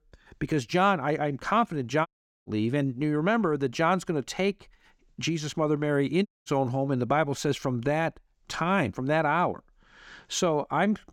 because John, I, I'm confident John doesn't leave. And you remember that John's going to take Jesus' mother Mary into his own home, and the Bible says from that time, from that hour. So I'm